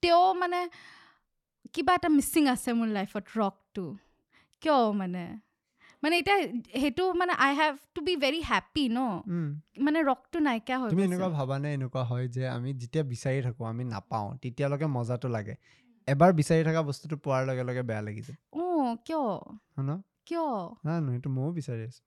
আৰু কি লাগে